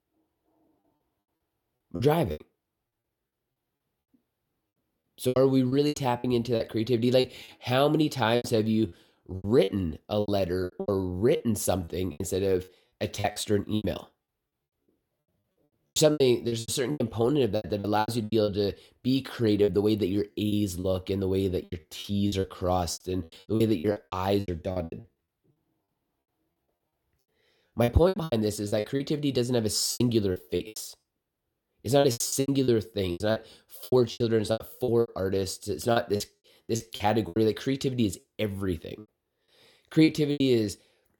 We're driving so are we really tapping into that creativity like how many times have you written a letter or written something instead of a text or an email there's something there's a certain component of that that allows you to be able to be creative the way that your a's look and the way that your t's are crossed and the way that your i's are dotted my point behind this is that creativity doesn't have a singular face it's not a singular thing it's not Four children. It's not four artists. It's not this this category. Like creativity is everything. Creativity is,